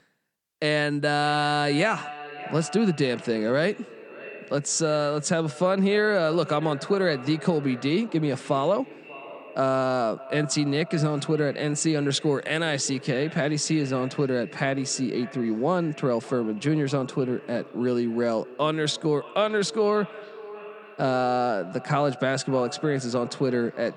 And uh, yeah, let's do the damn thing, all right. Let's uh, Let's have fun here. Uh, look, I'm on Twitter at the Give me a follow. Uh, nc nick is on twitter at nc underscore n-i-c-k patty c is on twitter at patty c 831 terrell furman jr is on twitter at really Rel underscore underscore uh, the college basketball experience is on twitter at